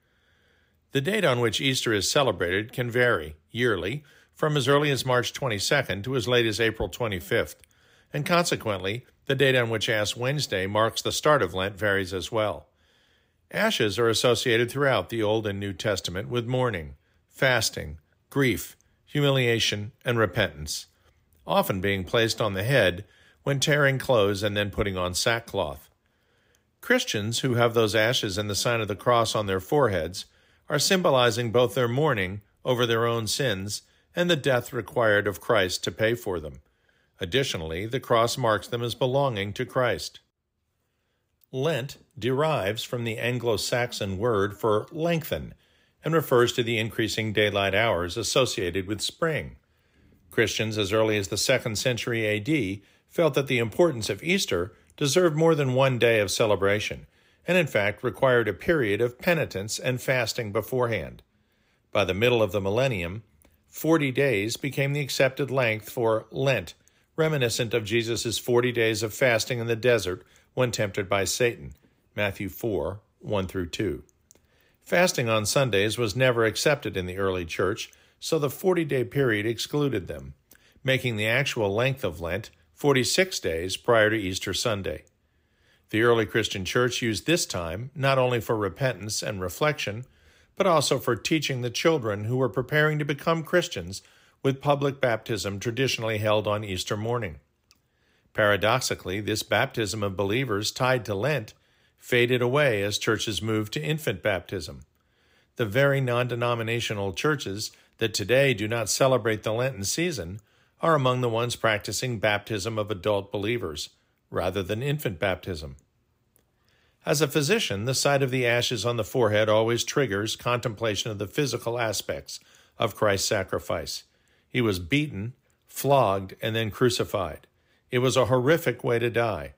the date on which easter is celebrated can vary yearly from as early as march 22nd to as late as april 25th, and consequently the date on which ash wednesday marks the start of lent varies as well. Ashes are associated throughout the Old and New Testament with mourning, fasting, grief, humiliation, and repentance, often being placed on the head when tearing clothes and then putting on sackcloth. Christians who have those ashes and the sign of the cross on their foreheads are symbolizing both their mourning over their own sins and the death required of Christ to pay for them. Additionally, the cross marks them as belonging to Christ. Lent derives from the Anglo Saxon word for lengthen and refers to the increasing daylight hours associated with spring. Christians as early as the second century AD felt that the importance of Easter deserved more than one day of celebration and, in fact, required a period of penitence and fasting beforehand. By the middle of the millennium, forty days became the accepted length for Lent reminiscent of jesus' forty days of fasting in the desert when tempted by satan (matthew 4, through 2). fasting on sundays was never accepted in the early church, so the forty day period excluded them, making the actual length of lent forty six days prior to easter sunday. the early christian church used this time not only for repentance and reflection, but also for teaching the children who were preparing to become christians. With public baptism traditionally held on Easter morning. Paradoxically, this baptism of believers tied to Lent faded away as churches moved to infant baptism. The very non denominational churches that today do not celebrate the Lenten season are among the ones practicing baptism of adult believers rather than infant baptism. As a physician, the sight of the ashes on the forehead always triggers contemplation of the physical aspects of Christ's sacrifice. He was beaten, flogged, and then crucified. It was a horrific way to die,